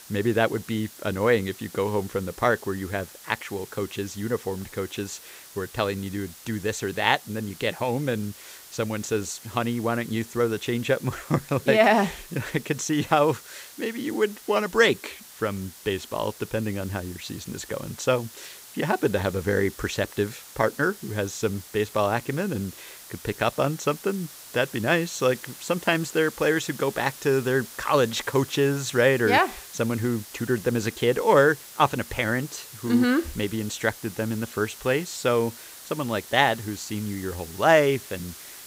maybe that would be annoying if you go home from the park where you have actual coaches, uniformed coaches, who are telling you to do this or that. And then you get home and someone says, honey, why don't you throw the change up more? like, yeah. I could see how maybe you would want to break from baseball depending on how your season is going. So, if you happen to have a very perceptive partner who has some baseball acumen and could pick up on something, that'd be nice. Like sometimes there are players who go back to their college coaches, right? Or yeah. someone who tutored them as a kid, or often a parent who mm-hmm. maybe instructed them in the first place. So someone like that who's seen you your whole life and